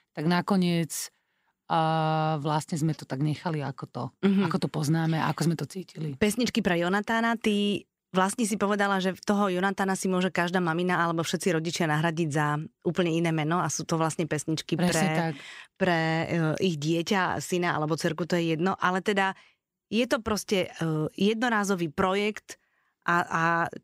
tak nakoniec uh, vlastne sme to tak nechali ako to. Mm-hmm. Ako to poznáme, ako sme to cítili. Pesničky pre Jonatána, ty... Vlastne si povedala, že toho Jonathana si môže každá mamina alebo všetci rodičia nahradiť za úplne iné meno a sú to vlastne pesničky Prečo pre, pre, pre uh, ich dieťa, syna alebo cerku, to je jedno. Ale teda je to proste uh, jednorázový projekt a, a